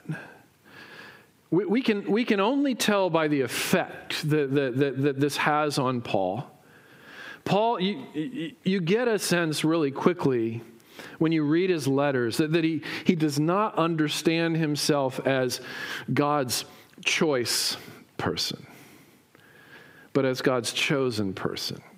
We, we, can, we can only tell by the effect that, that, that, that this has on Paul. Paul, you, you get a sense really quickly when you read his letters that, that he, he does not understand himself as God's choice person, but as God's chosen person